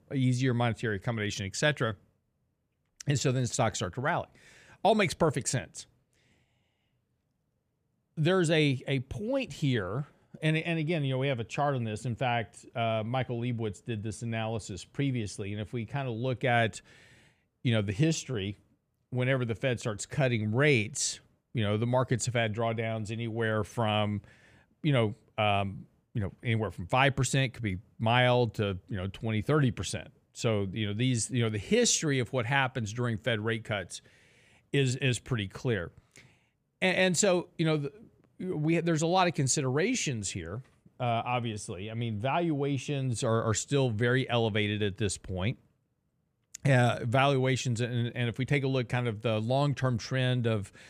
easier monetary accommodation, et cetera. And so then stocks start to rally. All makes perfect sense. There's a, a point here. And, and again, you know, we have a chart on this. In fact, uh, Michael Liebowitz did this analysis previously. And if we kind of look at, you know, the history, whenever the Fed starts cutting rates, you know, the markets have had drawdowns anywhere from, you know, um, you know, anywhere from 5% could be mild to, you know, 20, 30%. So, you know, these, you know, the history of what happens during Fed rate cuts is, is pretty clear, and, and so you know the, we have, there's a lot of considerations here. Uh, obviously, I mean valuations are, are still very elevated at this point. Uh, valuations, and, and if we take a look, kind of the long-term trend of,